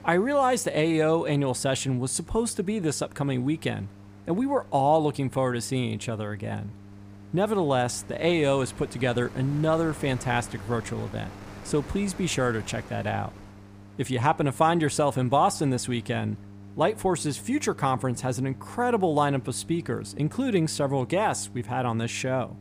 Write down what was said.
I realized the AO annual session was supposed to be this upcoming weekend, and we were all looking forward to seeing each other again. Nevertheless, the AO has put together another fantastic virtual event, so please be sure to check that out. If you happen to find yourself in Boston this weekend, Lightforce's Future Conference has an incredible lineup of speakers, including several guests we've had on this show.